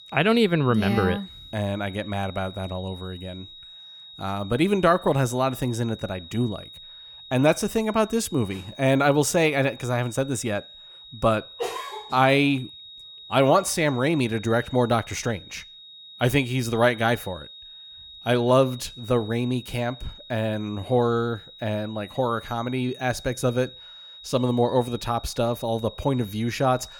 I don't even remember yeah. it, and I get mad about that all over again. Uh, but even Dark World has a lot of things in it that I do like, and that's the thing about this movie. And I will say, because I, I haven't said this yet, but I. I want Sam Raimi to direct more Doctor Strange. I think he's the right guy for it. I loved the Raimi camp and horror and like horror comedy aspects of it. Some of the more over the top stuff, all the point of view shots,